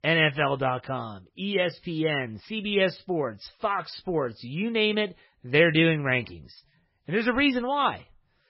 NFL.com, ESPN, CBS Sports, Fox Sports, you name it. They're doing rankings. And there's a reason why.